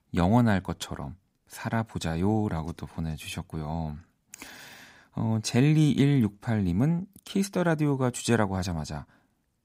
영원할 것처럼 살아보자요. 라고 또 보내주셨고요. 어, 젤리168님은 키스더 라디오가 주제라고 하자마자